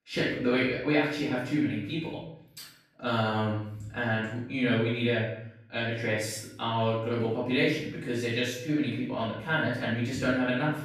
"Shit, we we actually have too many people, um, and you know we need to address our global population because there are just too many people on the planet, and we just don't have enough